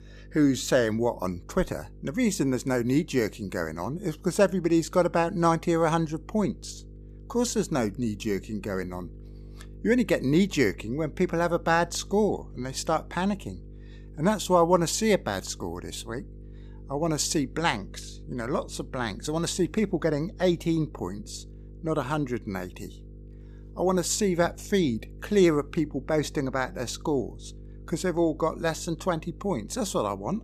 who's saying what on Twitter. And the reason there's no knee jerking going on is because everybody's got about 90 or 100 points. Course there's no knee jerking going on. You only get knee jerking when people have a bad score and they start panicking. And that's why I want to see a bad score this week. I want to see blanks, you know, lots of blanks. I want to see people getting 18 points, not 180. I want to see that feed clear of people boasting about their scores, because they've all got less than twenty points. That's what I want.